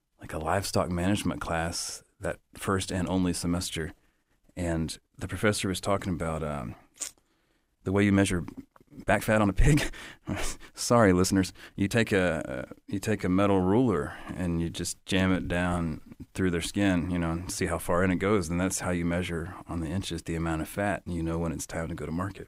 like a livestock management class that first and only semester, and the professor was talking about um, the way you measure back fat on a pig sorry listeners you take a uh, you take a metal ruler and you just jam it down through their skin you know and see how far in it goes and that's how you measure on the inches the amount of fat and you know when it's time to go to